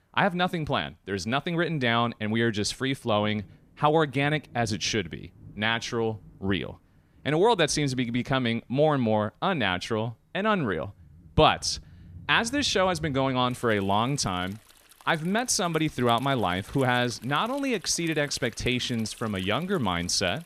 I have nothing planned. There's nothing written down, and we are just free flowing. How organic as it should be. Natural, real. In a world that seems to be becoming more and more unnatural and unreal. But as this show has been going on for a long time, I've met somebody throughout my life who has not only exceeded expectations from a younger mindset,